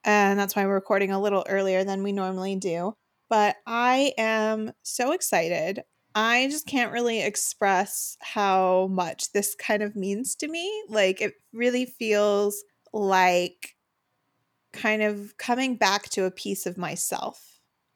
And that's why we're recording a little earlier than we normally do. But I am so excited. I just can't really express how much this kind of means to me. Like it really feels like. Kind of coming back to a piece of myself,